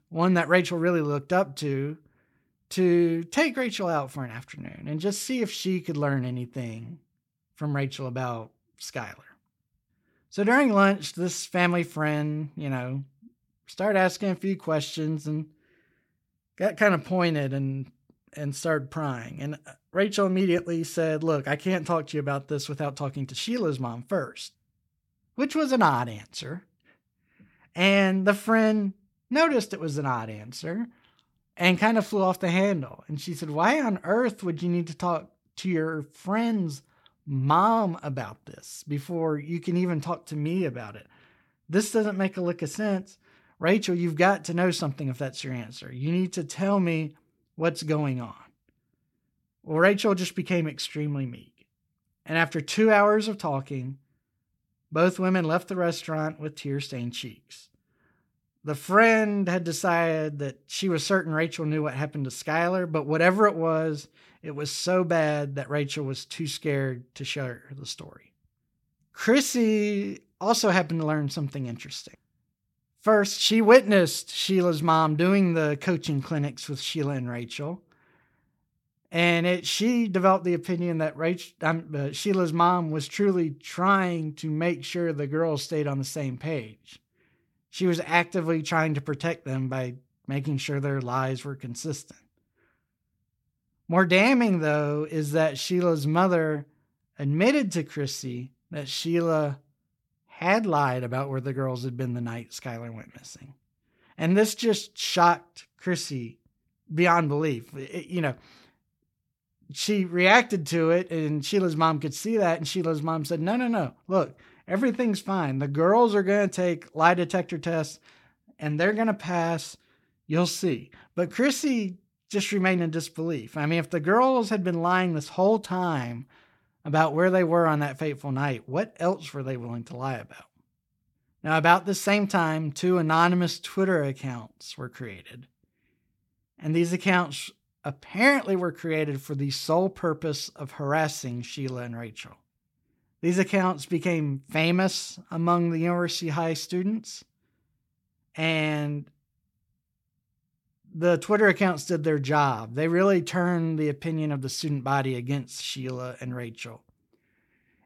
one that Rachel really looked up to, to take Rachel out for an afternoon and just see if she could learn anything from Rachel about Skylar. So during lunch, this family friend, you know, started asking a few questions and got kind of pointed and. And started prying. And Rachel immediately said, Look, I can't talk to you about this without talking to Sheila's mom first, which was an odd answer. And the friend noticed it was an odd answer and kind of flew off the handle. And she said, Why on earth would you need to talk to your friend's mom about this before you can even talk to me about it? This doesn't make a lick of sense. Rachel, you've got to know something if that's your answer. You need to tell me. What's going on? Well, Rachel just became extremely meek. And after two hours of talking, both women left the restaurant with tear stained cheeks. The friend had decided that she was certain Rachel knew what happened to Skylar, but whatever it was, it was so bad that Rachel was too scared to share the story. Chrissy also happened to learn something interesting. First, she witnessed Sheila's mom doing the coaching clinics with Sheila and Rachel. And it, she developed the opinion that Rachel, um, uh, Sheila's mom was truly trying to make sure the girls stayed on the same page. She was actively trying to protect them by making sure their lies were consistent. More damning, though, is that Sheila's mother admitted to Chrissy that Sheila had lied about where the girls had been the night skylar went missing and this just shocked chrissy beyond belief it, it, you know she reacted to it and sheila's mom could see that and sheila's mom said no no no look everything's fine the girls are going to take lie detector tests and they're going to pass you'll see but chrissy just remained in disbelief i mean if the girls had been lying this whole time about where they were on that fateful night, what else were they willing to lie about? Now, about the same time, two anonymous Twitter accounts were created. And these accounts apparently were created for the sole purpose of harassing Sheila and Rachel. These accounts became famous among the University High students. And the Twitter accounts did their job. They really turned the opinion of the student body against Sheila and Rachel.